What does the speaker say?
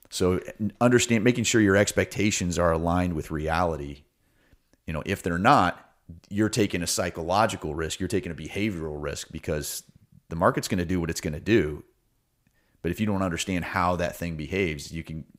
So, understand making sure your expectations are aligned with reality. You know, if they're not, you're taking a psychological risk. You're taking a behavioral risk because the market's going to do what it's going to do. But if you don't understand how that thing behaves, you can